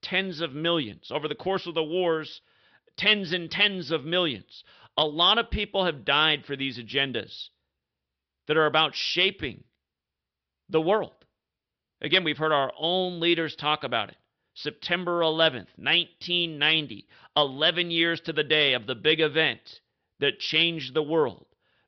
tens of millions. Over the course of the wars, tens and tens of millions. A lot of people have died for these agendas that are about shaping the world. Again, we've heard our own leaders talk about it. September 11th, 1990, 11 years to the day of the big event. That changed the world.